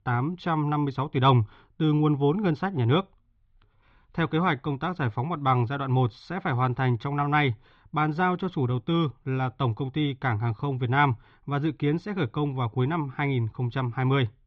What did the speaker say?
tỷ đồng từ nguồn vốn ngân sách nhà nước. Theo kế hoạch công tác giải phóng mặt bằng giai đoạn 1 sẽ phải hoàn thành trong năm nay, bàn giao cho chủ đầu tư là Tổng công ty Cảng hàng không Việt Nam và dự kiến sẽ khởi công vào cuối năm 2020.